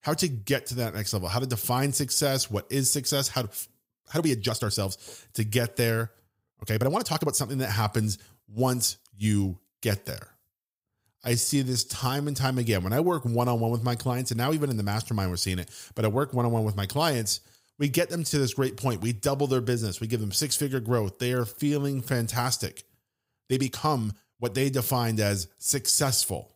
How to get to that next level, how to define success, what is success, how do, how do we adjust ourselves to get there? Okay. But I want to talk about something that happens once you get there. I see this time and time again. When I work one on one with my clients, and now even in the mastermind, we're seeing it, but I work one on one with my clients, we get them to this great point. We double their business, we give them six figure growth. They are feeling fantastic. They become what they defined as successful.